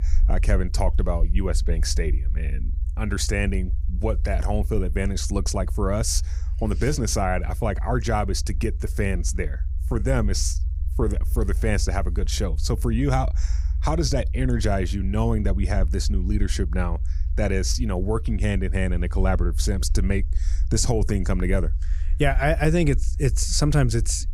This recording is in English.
uh, Kevin talked about U.S. Bank Stadium. And understanding what that home field advantage looks like for us on the business side i feel like our job is to get the fans there for them is for the for the fans to have a good show so for you how how does that energize you knowing that we have this new leadership now that is you know working hand in hand in a collaborative sense to make this whole thing come together yeah, I, I think it's it's sometimes it's